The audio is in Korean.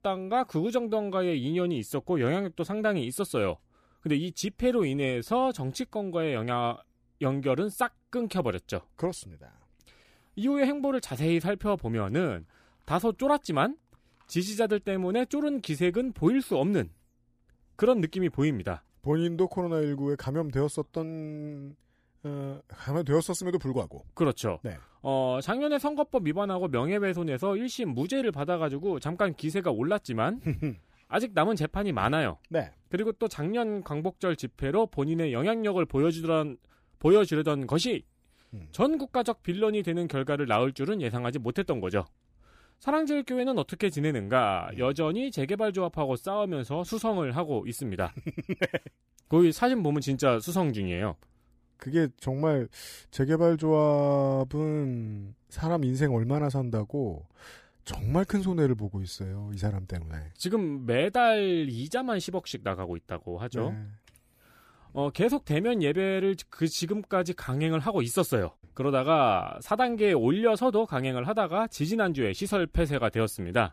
극우정당과의 인연이 있었고 영향력도 상당히 있었어요. 근데 이지폐로 인해서 정치권과의 영향, 연결은 싹 끊겨버렸죠. 그렇습니다. 이후의 행보를 자세히 살펴보면은 다소 쫄았지만 지지자들 때문에 쫄은 기색은 보일 수 없는 그런 느낌이 보입니다. 본인도 코로나 19에 감염되었었던 어, 감염되었었음에도 불구하고 그렇죠. 네. 어 작년에 선거법 위반하고 명예훼손해서 1심 무죄를 받아가지고 잠깐 기세가 올랐지만 아직 남은 재판이 많아요. 네. 그리고 또 작년 광복절 집회로 본인의 영향력을 보여주려던 보여주려던 것이 음. 전국가적 빌런이 되는 결과를 낳을 줄은 예상하지 못했던 거죠. 사랑절교회는 어떻게 지내는가 네. 여전히 재개발조합하고 싸우면서 수성을 하고 있습니다. 네. 거의 사진 보면 진짜 수성 중이에요. 그게 정말 재개발조합은 사람 인생 얼마나 산다고 정말 큰 손해를 보고 있어요. 이 사람 때문에. 지금 매달 이자만 10억씩 나가고 있다고 하죠. 네. 어, 계속 대면 예배를 그 지금까지 강행을 하고 있었어요. 그러다가 4단계에 올려서도 강행을 하다가 지지난주에 시설 폐쇄가 되었습니다.